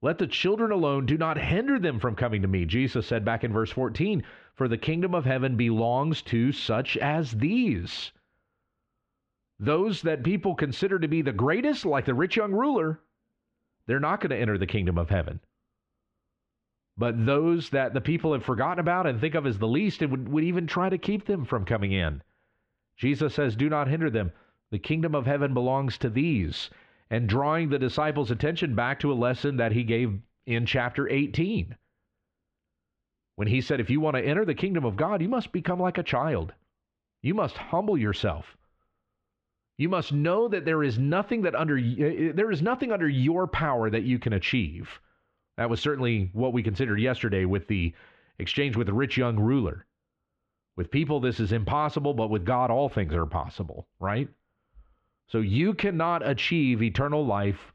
Let the children alone, do not hinder them from coming to me. Jesus said back in verse 14, for the kingdom of heaven belongs to such as these. Those that people consider to be the greatest, like the rich young ruler, they're not going to enter the kingdom of heaven. But those that the people have forgotten about and think of as the least, it would, would even try to keep them from coming in, Jesus says, "Do not hinder them. The kingdom of heaven belongs to these." And drawing the disciples' attention back to a lesson that he gave in chapter 18, when he said, "If you want to enter the kingdom of God, you must become like a child. You must humble yourself. You must know that there is nothing that under there is nothing under your power that you can achieve." That was certainly what we considered yesterday with the exchange with the rich young ruler. With people, this is impossible, but with God, all things are possible, right? So you cannot achieve eternal life